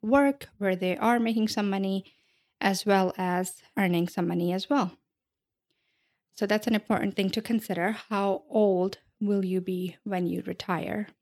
work where they are making some money as well as earning some money as well so that's an important thing to consider how old will you be when you retire